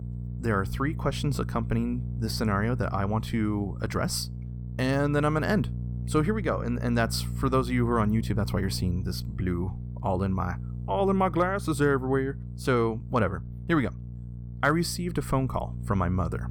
there are three questions accompanying this scenario that I want to address, and then I'm going to end. So here we go, And and that's, for those of you who are on YouTube, that's why you're seeing this blue all in my, all in my glasses everywhere, so whatever, here we go. I received a phone call from my mother,